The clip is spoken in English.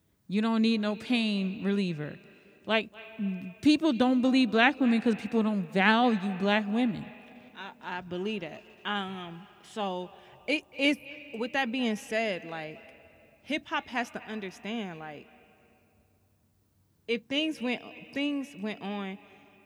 You don't need no pain reliever. Like n- people don't believe black women because people don't value black women. I, I believe that. Um, so it is, with that being said, like hip hop has to understand, like, if things went things went on,